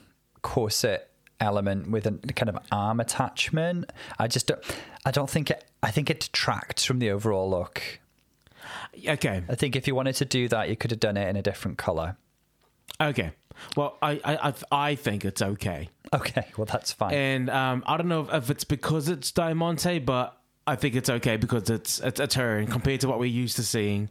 corset element with a kind of arm attachment. I just don't, I don't think it. I think it detracts from the overall look. Okay, I think if you wanted to do that, you could have done it in a different color. Okay, well I I, I think it's okay. Okay, well that's fine. And um, I don't know if it's because it's diamante, but. I think it's okay because it's, it's a turn compared to what we're used to seeing.